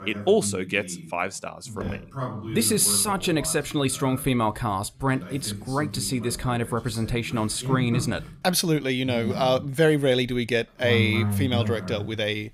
it also gets five stars from me this is such an exceptionally strong female cast brent it's great to see this kind of representation on screen isn't it absolutely you know uh, very rarely do we get a female director with a